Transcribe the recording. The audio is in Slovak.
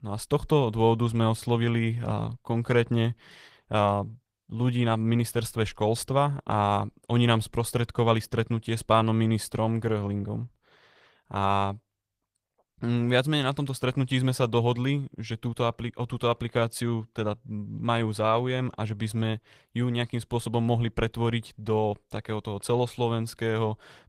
No a z tohto dôvodu sme oslovili a, konkrétne a, ľudí na ministerstve školstva a oni nám sprostredkovali stretnutie s pánom ministrom Grhlingom. A Viac menej na tomto stretnutí sme sa dohodli, že túto aplik- o túto aplikáciu teda majú záujem a že by sme ju nejakým spôsobom mohli pretvoriť do celoslovenského,